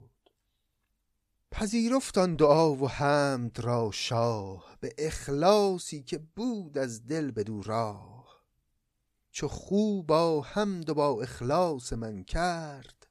پذیرفتان دعا و حمد را شاه به اخلاصی که بود از دل به راه. چو خوب با حمد و با اخلاص من کرد